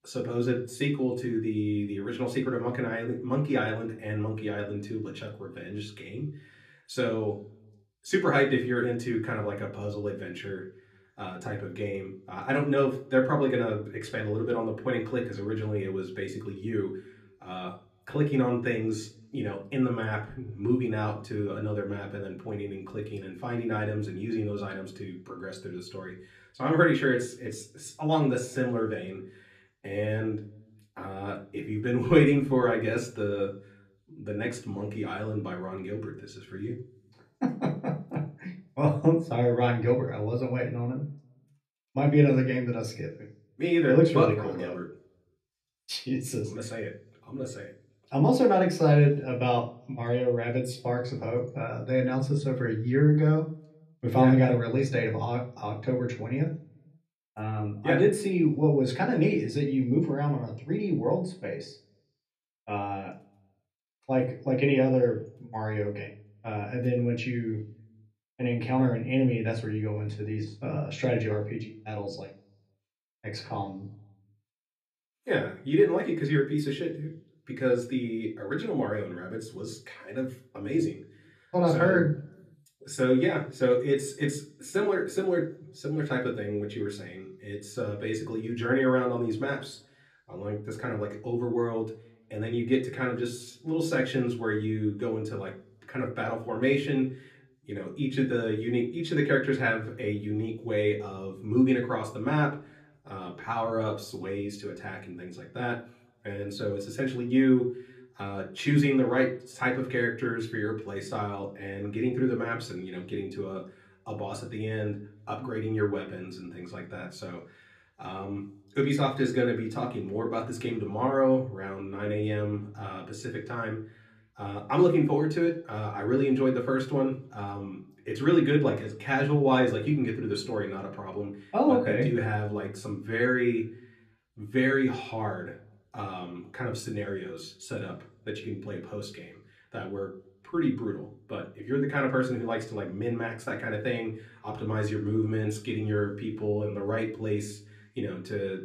supposed sequel to the the original Secret of Monkey Island, Monkey Island and Monkey Island Two: LeChuck Revenge game. So, super hyped if you're into kind of like a puzzle adventure, uh, type of game. Uh, I don't know if they're probably gonna expand a little bit on the point and click because originally it was basically you, uh, clicking on things you know in the map moving out to another map and then pointing and clicking and finding items and using those items to progress through the story so i'm pretty sure it's it's, it's along the similar vein and uh if you've been waiting for i guess the the next monkey island by ron gilbert this is for you well I'm sorry ron gilbert i wasn't waiting on it might be another game that i skip me either it looks Fuck really ron cool gilbert. though jesus i'm gonna say it i'm gonna say it I'm also not excited about Mario Rabbids Sparks of Hope. Uh, they announced this over a year ago. We finally yeah. got a release date of o- October 20th. Um, yeah. I did see what was kind of neat is that you move around on a 3D world space. Uh, like like any other Mario game. Uh, and then once you, when you encounter an enemy, that's where you go into these uh, strategy RPG battles like XCOM. Yeah, you didn't like it because you're a piece of shit, dude. Because the original Mario and Rabbits was kind of amazing. What I've so, heard. So yeah, so it's it's similar similar similar type of thing what you were saying. It's uh, basically you journey around on these maps, along uh, like this kind of like overworld, and then you get to kind of just little sections where you go into like kind of battle formation. You know, each of the unique each of the characters have a unique way of moving across the map, uh, power ups, ways to attack, and things like that and so it's essentially you uh, choosing the right type of characters for your play style and getting through the maps and you know getting to a, a boss at the end upgrading your weapons and things like that so um, ubisoft is going to be talking more about this game tomorrow around 9 a.m uh, pacific time uh, i'm looking forward to it uh, i really enjoyed the first one um, it's really good like as casual wise like you can get through the story not a problem oh but okay you do have like some very very hard um, kind of scenarios set up that you can play post-game that were pretty brutal. But if you're the kind of person who likes to like min-max that kind of thing, optimize your movements, getting your people in the right place, you know, to,